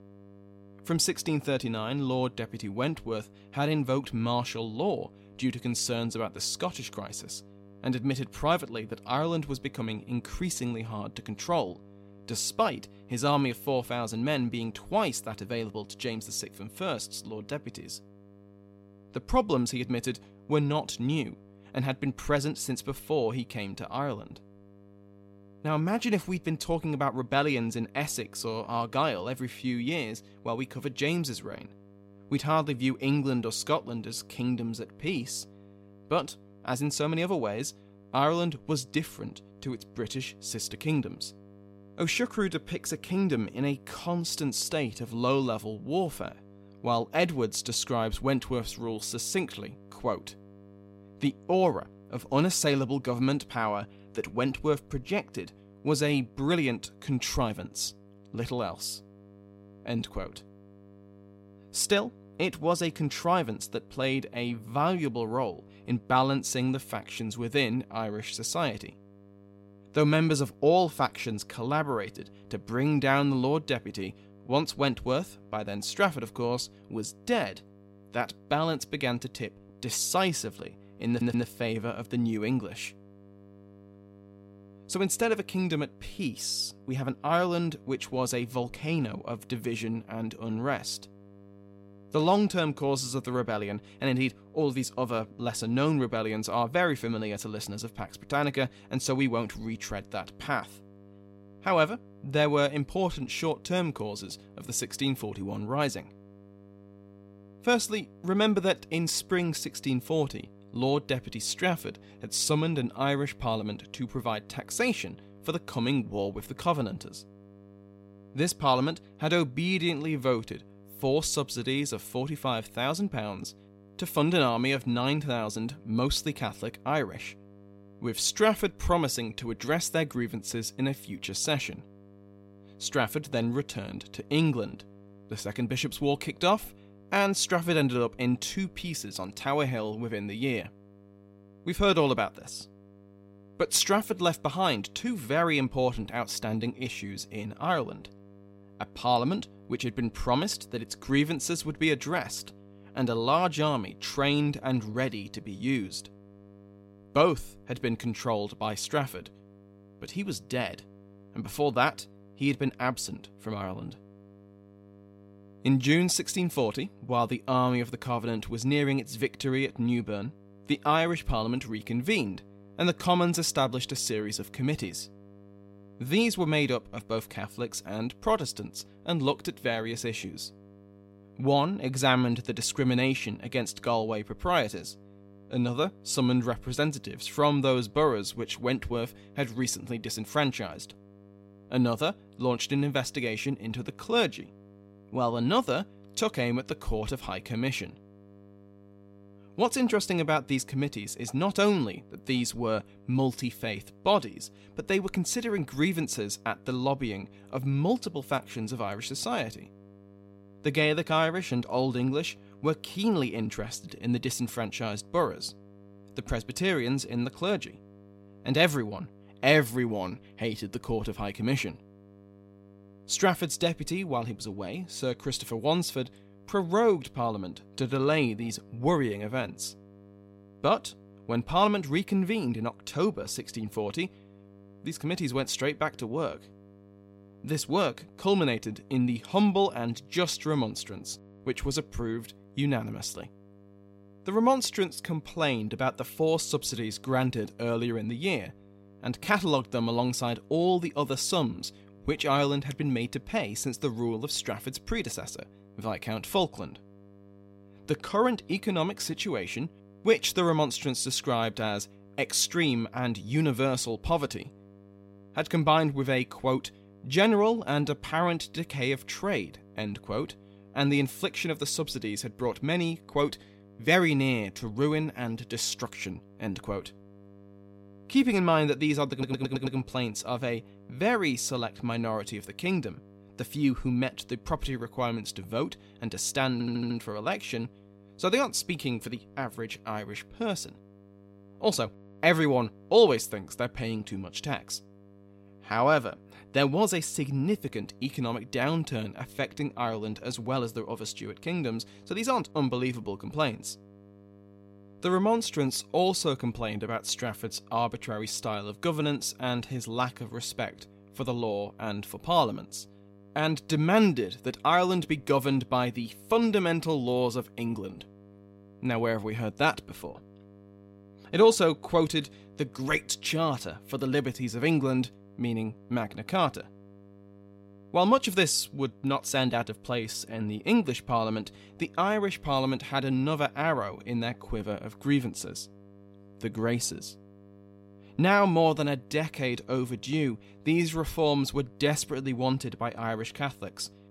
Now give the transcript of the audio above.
From 1639, Lord Deputy Wentworth had invoked martial law due to concerns about the Scottish crisis, and admitted privately that Ireland was becoming increasingly hard to control despite his army of four thousand men being twice that available to james vi and i's lord deputies the problems he admitted were not new and had been present since before he came to ireland. now imagine if we'd been talking about rebellions in essex or argyle every few years while we covered james's reign we'd hardly view england or scotland as kingdoms at peace but as in so many other ways ireland was different to its british sister kingdoms oshukru depicts a kingdom in a constant state of low-level warfare while edwards describes wentworth's rule succinctly quote, the aura of unassailable government power that wentworth projected was a brilliant contrivance little else End quote. still it was a contrivance that played a valuable role in balancing the factions within irish society Though members of all factions collaborated to bring down the Lord Deputy, once Wentworth, by then Strafford, of course, was dead, that balance began to tip decisively in the favour of the New English. So instead of a kingdom at peace, we have an Ireland which was a volcano of division and unrest. The long term causes of the rebellion, and indeed all these other lesser known rebellions, are very familiar to listeners of Pax Britannica, and so we won't retread that path. However, there were important short term causes of the 1641 rising. Firstly, remember that in spring 1640, Lord Deputy Strafford had summoned an Irish Parliament to provide taxation for the coming war with the Covenanters. This Parliament had obediently voted four subsidies of 45,000 pounds to fund an army of 9,000 mostly catholic irish with strafford promising to address their grievances in a future session strafford then returned to england the second bishops war kicked off and strafford ended up in two pieces on tower hill within the year we've heard all about this but strafford left behind two very important outstanding issues in ireland a parliament which had been promised that its grievances would be addressed, and a large army trained and ready to be used. Both had been controlled by Strafford, but he was dead, and before that he had been absent from Ireland. In June 1640, while the Army of the Covenant was nearing its victory at Newburn, the Irish Parliament reconvened, and the Commons established a series of committees. These were made up of both Catholics and Protestants, and looked at various issues. One examined the discrimination against Galway proprietors. Another summoned representatives from those boroughs which Wentworth had recently disenfranchised. Another launched an investigation into the clergy. While another took aim at the Court of High Commission. What's interesting about these committees is not only that these were multi-faith bodies, but they were considering grievances at the lobbying of multiple factions of Irish society. The Gaelic Irish and Old English were keenly interested in the disenfranchised boroughs, the Presbyterians in the clergy, and everyone, everyone hated the Court of High Commission. Strafford's deputy while he was away, Sir Christopher Wansford, prorogued parliament to delay these worrying events but when parliament reconvened in october 1640 these committees went straight back to work this work culminated in the humble and just remonstrance which was approved unanimously the remonstrance complained about the four subsidies granted earlier in the year and cataloged them alongside all the other sums which ireland had been made to pay since the rule of strafford's predecessor Viscount Falkland. The current economic situation, which the remonstrants described as extreme and universal poverty, had combined with a quote, general and apparent decay of trade, end quote, and the infliction of the subsidies had brought many quote, very near to ruin and destruction. End quote. Keeping in mind that these are the complaints of a very select minority of the kingdom, the few who met the property requirements to vote and to stand for election so they aren't speaking for the average irish person also everyone always thinks they're paying too much tax however there was a significant economic downturn affecting ireland as well as the other stuart kingdoms so these aren't unbelievable complaints. the remonstrants also complained about strafford's arbitrary style of governance and his lack of respect for the law and for parliaments and demanded that ireland be governed by the fundamental laws of england now where have we heard that before it also quoted the great charter for the liberties of england meaning magna carta while much of this would not stand out of place in the english parliament the irish parliament had another arrow in their quiver of grievances the graces now more than a decade overdue, these reforms were desperately wanted by Irish Catholics,